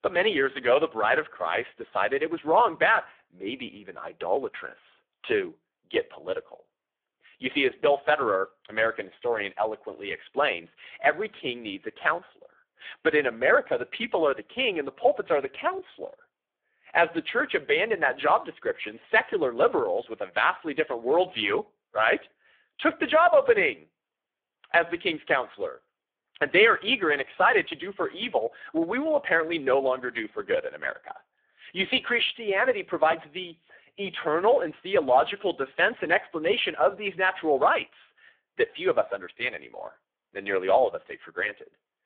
But many years ago, the bride of Christ decided it was wrong, bad, maybe even idolatrous to get political. You see, as Bill Federer, American historian, eloquently explains, every king needs a counselor. But in America, the people are the king and the pulpits are the counselor. As the church abandoned that job description, secular liberals with a vastly different worldview, right, took the job opening as the king's counselor. And they are eager and excited to do for evil what we will apparently no longer do for good in America. You see, Christianity provides the eternal and theological defense and explanation of these natural rights that few of us understand anymore and nearly all of us take for granted.